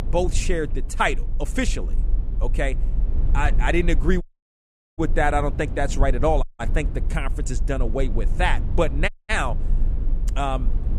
both shared the title officially. Okay. I, I didn't agree with that. I don't think that's right at all. I think the conference has done away with that. But now, um,